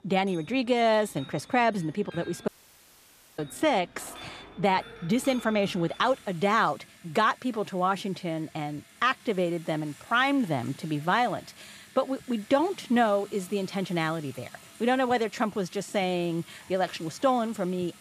danny rodriguez and chris krebs and the people that we spoke episode six that disinformation without a doubt got people to washington and activated them and primed them to be violent but what we don't know is the intentionality there we don't know whether trump was just saying the election was stolen from me